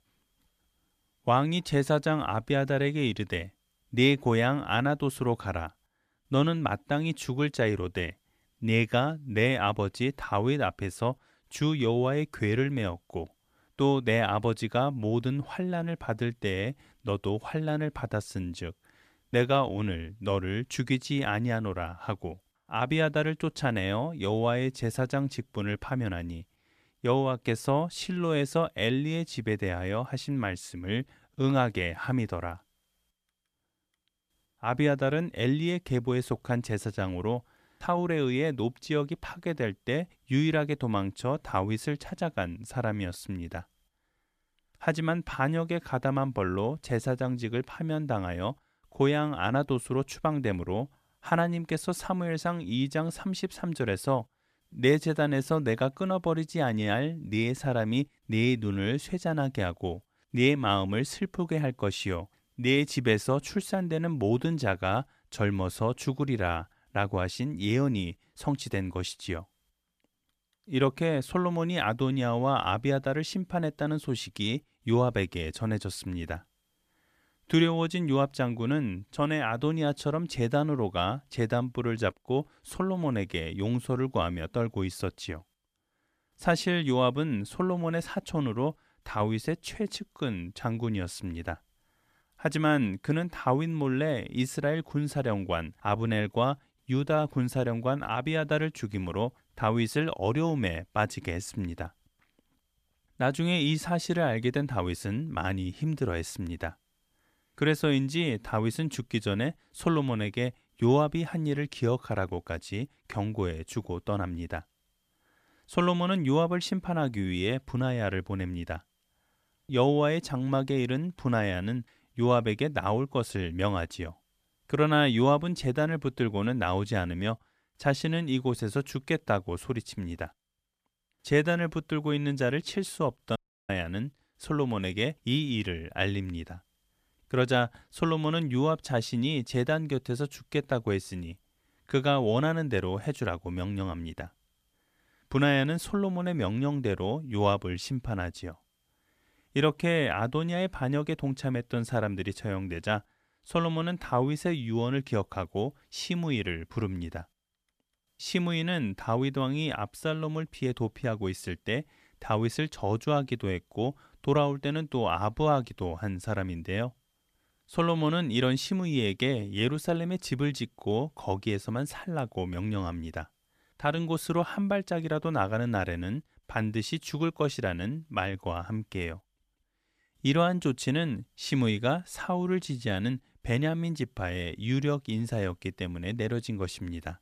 왕이 제사장 아비아달에게 이르되 네 고향 아나도스로 가라. 너는 마땅히 죽을 자이로되. 내가 내 아버지 다윗 앞에서 주 여호와의 괴를 메었고, 또내 아버지가 모든 환란을 받을 때에 너도 환란을 받았은즉, 내가 오늘 너를 죽이지 아니하노라 하고 아비아다를 쫓아내어 여호와의 제사장 직분을 파면하니 여호와께서 실로에서 엘리의 집에 대하여 하신 말씀을 응하게 함이더라. 아비아달은 엘리의 계보에 속한 제사장으로 타울에 의해 높지역이 파괴될 때 유일하게 도망쳐 다윗을 찾아간 사람이었습니다. 하지만 반역에 가담한 벌로 제사장직을 파면당하여 고향 아나도수로 추방됨으로 하나님께서 사무엘상 2장 33절에서 내 재단에서 내가 끊어버리지 아니할 네 사람이 네 눈을 쇠잔하게 하고 네 마음을 슬프게 할 것이요. 네 집에서 출산되는 모든 자가 젊어서 죽으리라. 라고 하신 예언이 성취된 것이지요. 이렇게 솔로몬이 아도니아와 아비아다를 심판했다는 소식이 요압에게 전해졌습니다. 두려워진 요압 장군은 전에 아도니아처럼 재단으로가 재단 불을 잡고 솔로몬에게 용서를 구하며 떨고 있었지요. 사실 요압은 솔로몬의 사촌으로 다윗의 최측근 장군이었습니다. 하지만 그는 다윗 몰래 이스라엘 군사령관 아브넬과 유다 군사령관 아비아다를 죽임으로 다윗을 어려움에 빠지게 했습니다. 나중에 이 사실을 알게 된 다윗은 많이 힘들어했습니다. 그래서인지 다윗은 죽기 전에 솔로몬에게 요압이 한 일을 기억하라고까지 경고해 주고 떠납니다. 솔로몬은 요압을 심판하기 위해 분하야를 보냅니다. 여호와의 장막에 이른 분하야는 요압에게 나올 것을 명하지요. 그러나 요압은 재단을 붙들고는 나오지 않으며 자신은 이곳에서 죽겠다고 소리칩니다. 재단을 붙들고 있는 자를 칠수 없던 분하야는 솔로몬에게 이 일을 알립니다. 그러자 솔로몬은 요압 자신이 재단 곁에서 죽겠다고 했으니 그가 원하는 대로 해주라고 명령합니다. 분하야는 솔로몬의 명령대로 요압을 심판하지요. 이렇게 아도니아의 반역에 동참했던 사람들이 처형되자 솔로몬은 다윗의 유언을 기억하고 시무이를 부릅니다. 시무이는 다윗왕이 압살롬을 피해 도피하고 있을 때 다윗을 저주하기도 했고 돌아올 때는 또 아부하기도 한 사람인데요. 솔로몬은 이런 시무이에게 예루살렘의 집을 짓고 거기에서만 살라고 명령합니다. 다른 곳으로 한 발짝이라도 나가는 날에는 반드시 죽을 것이라는 말과 함께요. 이러한 조치는 시므이가 사울을 지지하는 베냐민 지파의 유력 인사였기 때문에 내려진 것입니다.